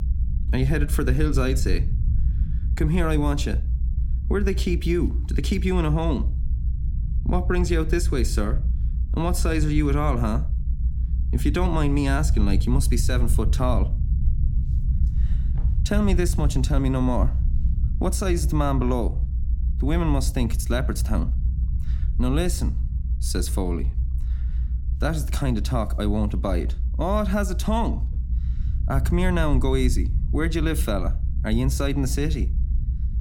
are you headed for the hills, i'd say? come here, i want you. where do they keep you? do they keep you in a home? what brings you out this way, sir? and what size are you at all, huh? if you don't mind me asking, like, you must be seven foot tall. tell me this much and tell me no more. what size is the man below? the women must think it's leopard's town. now listen," says foley. "that is the kind of talk i won't abide. oh, it has a tongue. ah, come here now and go easy. Where'd you live, fella? Are you inside in the city?